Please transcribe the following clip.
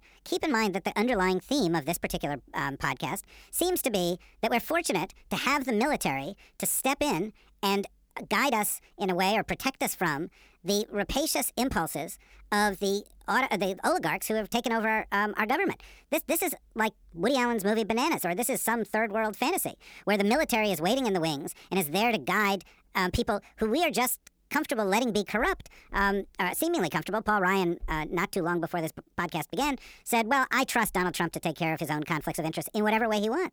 Keep in mind that the underlying theme of this particular um, podcast seems to be that we're fortunate to have the military to step in and guide us in a way, or protect us from the rapacious impulses of the uh, the oligarchs who have taken over our, um, our government. This this is like. Woody Allen's movie Bananas, or this is some third world fantasy where the military is waiting in the wings and is there to guide um, people who we are just comfortable letting be corrupt um, or seemingly comfortable. Paul Ryan, uh, not too long before this podcast began, said, Well, I trust Donald Trump to take care of his own conflicts of interest in whatever way he